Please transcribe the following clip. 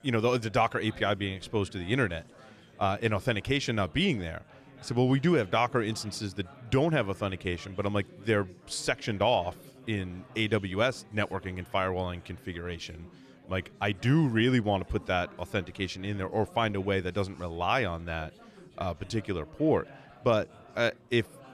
you know the, the Docker API being exposed to the internet, uh, and authentication not being there. I said, "Well, we do have Docker instances that don't have authentication, but I'm like they're sectioned off in AWS networking and firewalling configuration. I'm like I do really want to put that authentication in there, or find a way that doesn't rely on that uh, particular port. But uh, if